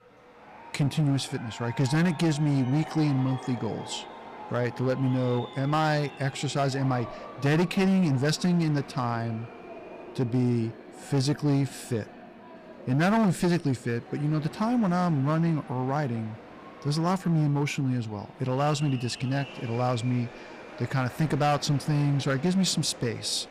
continuous fitness, right? Because then it gives me weekly and monthly goals, right? To let me know am I exercising? Am I dedicating investing in the time to be physically fit? And not only physically fit, but you know the time when I'm running or riding does a lot for me emotionally as well. It allows me to disconnect. It allows me to kind of think about some things or it gives me some space.